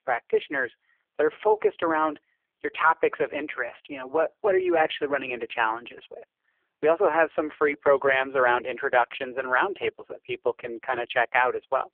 practitioners that are focused around your topics of interest. You know, what what are you actually running into challenges with? We also have some free programs around introductions and roundtables that people can kind of check out as well.